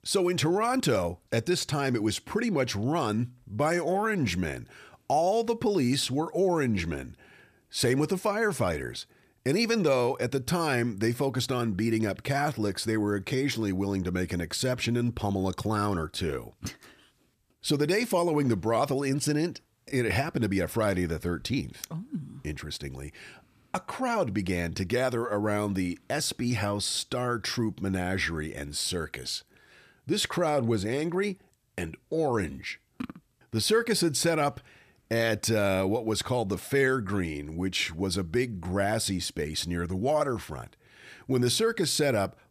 So, in Toronto, at this time, it was pretty much run by orangemen. All the police were orangemen. Same with the firefighters. And even though at the time they focused on beating up Catholics, they were occasionally willing to make an exception and pummel a clown or two. so, the day following the brothel incident, it happened to be a Friday the 13th. Oh. Interestingly, a crowd began to gather around the Espy House Star Troop menagerie and circus. This crowd was angry and orange. The circus had set up at uh, what was called the Fair Green, which was a big grassy space near the waterfront. When the circus set up,